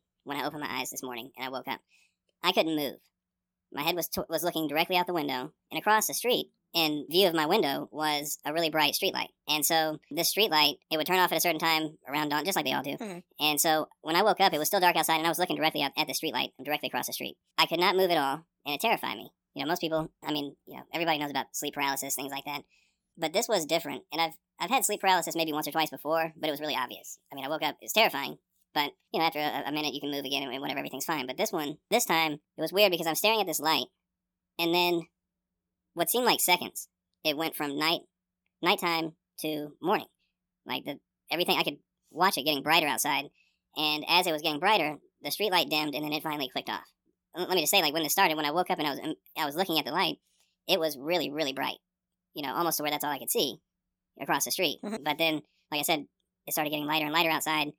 when I opened my eyes this morning and I woke up. I couldn't move. My head was t- was looking directly out the window, and across the street, in view of my window was a really bright streetlight. And so, this streetlight, it would turn off at a certain time around dawn, just like they all do. Mm-hmm. And so, when I woke up, it was still dark outside, and I was looking directly out at the street streetlight directly across the street. I could not move at all, and it terrified me. You know, most people, I mean, you know, everybody knows about sleep paralysis, things like that but this was different and i've i've had sleep paralysis maybe once or twice before but it was really obvious i mean i woke up it was terrifying but you know after a, a minute you can move again and, and whatever everything's fine but this one this time it was weird because i'm staring at this light and then what seemed like seconds it went from night nighttime to morning like the everything i could watch it getting brighter outside and as it was getting brighter the street light dimmed and then it finally clicked off L- let me just say like when this started when i woke up and i was um, i was looking at the light it was really really bright you know almost to where that's all i could see across the street mm-hmm. but then like i said it started getting lighter and lighter outside